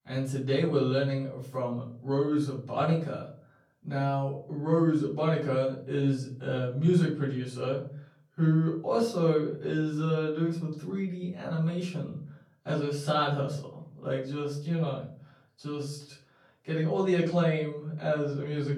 And today we're learning from Rose Bonica. Now, Rose Bonica is a music producer. Who also is uh, doing some 3D animation as a side hustle. Like, just, you know, just getting all the acclaim as a music